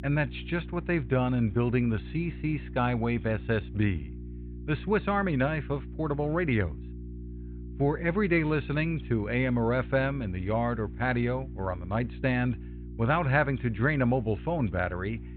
and that's just what they've done in building the CC Skywave SSB, the Swiss Army knife of portable radios. For everyday listening to AM or FM in the yard or patio or on the nightstand, Without having to drain a mobile phone battery,